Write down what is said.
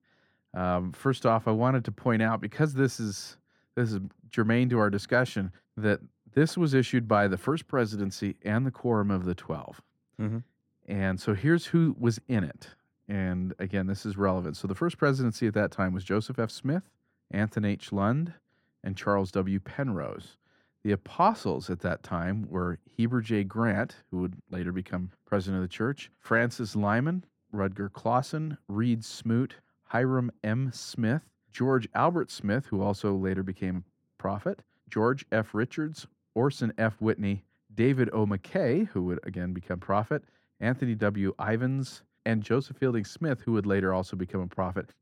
first off, I wanted to point out because this is this is germane to our discussion that this was issued by the first presidency and the quorum of the 12. Mm-hmm. and so here's who was in it. and again, this is relevant. so the first presidency at that time was joseph f. smith, anthony h. lund, and charles w. penrose. the apostles at that time were heber j. grant, who would later become president of the church, francis lyman, rudger clausen, reed smoot, hiram m. smith, george albert smith, who also later became prophet, george f. richards, Orson F. Whitney, David O. McKay, who would again become prophet, Anthony W. Ivins, and Joseph Fielding Smith, who would later also become a prophet.